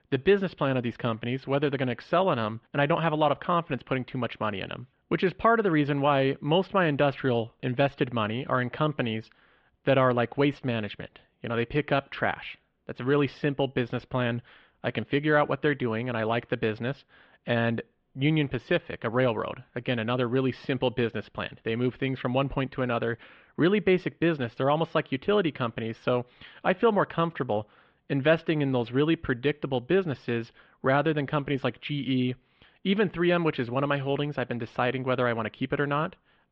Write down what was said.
the business plan of these companies, whether they're going to excel in them. And I don't have a lot of confidence putting too much money in them. Which is part of the reason why most of my industrial invested money are in companies that are like waste management. You know, they pick up trash. That's a really simple business plan. I can figure out what they're doing and I like the business. And Union Pacific, a railroad, again, another really simple business plan. They move things from one point to another. Really basic business. They're almost like utility companies. So I feel more comfortable investing in those really predictable businesses rather than companies like GE. Even 3M, which is one of my holdings, I've been deciding whether I want to keep it or not.